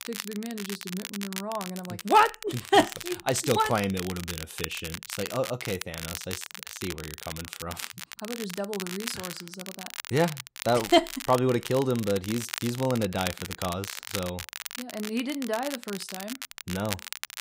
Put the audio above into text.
takes a big man to just admit when they're wrong and i'm like what i still what? claim it would have been efficient it's like oh, okay thanos i see where you're coming from how about just double the resources how about that yeah that probably would have killed him but he's he's willing to die for the cause so yeah and he didn't die the first time no